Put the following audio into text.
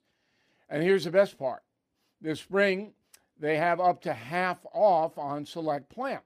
and here's the best part this spring they have up to half off on select